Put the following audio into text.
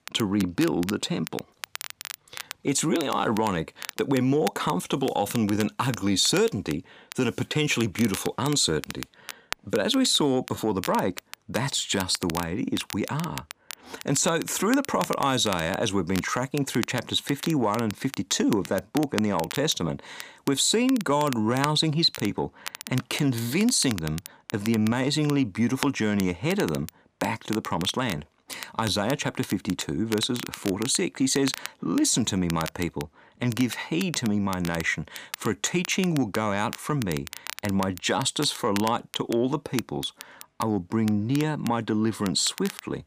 to rebuild the temple. It's really ironic that we're more comfortable often with an ugly certainty than a potentially beautiful uncertainty. But as we saw before the break, that's just the way it is. We are. And so, through the prophet Isaiah, as we've been tracking through chapters 51 and 52 of that book in the Old Testament, we've seen God rousing his people and convincing them of the amazingly beautiful journey ahead of them back to the promised land. Isaiah chapter 52 verses 4 to 6 He says Listen to me my people and give heed to me my nation for a teaching will go out from me and my justice for a light to all the peoples I will bring near my deliverance swiftly